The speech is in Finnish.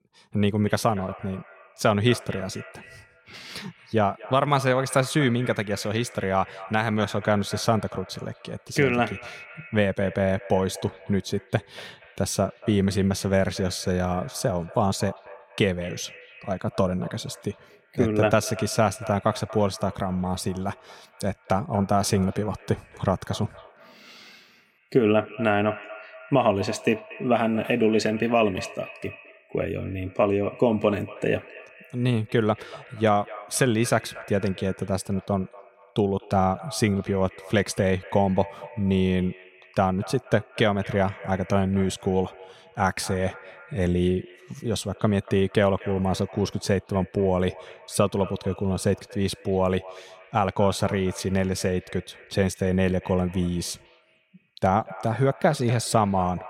niin kuin mikä sanoit, niin se on historiaa sitten. Ja varmaan se ei oikeastaan se syy, minkä takia se on historiaa. Näinhän myös on käynyt siis Santa Cruzillekin, että sekin VPP poistu nyt sitten tässä viimeisimmässä versiossa ja se on vaan se keveys aika todennäköisesti. Kyllä. Että tässäkin säästetään 250 grammaa sillä, että on tämä single ratkaisu. Kyllä, näin on. Mahdollisesti vähän edullisempi valmistaakin, kun ei ole niin paljon komponentteja niin, kyllä. Ja sen lisäksi tietenkin, että tästä nyt on tullut tämä single pivot flex day combo, niin tämä on nyt sitten geometria, aika tällainen new school XC, eli jos vaikka miettii keulakulmaa, se on 67,5, satulaputke 75,5, lk sariitsi 4,70, chainstay 4,35. tämä, tämä hyökkää siihen samaan